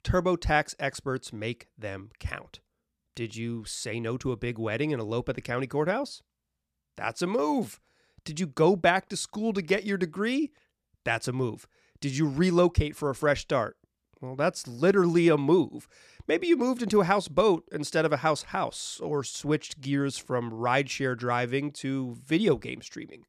TurboTax experts make them count. Did you say no to a big wedding and elope at the county courthouse? That's a move. Did you go back to school to get your degree? That's a move. Did you relocate for a fresh start? Well, that's literally a move. Maybe you moved into a houseboat instead of a house, house, or switched gears from rideshare driving to video game streaming,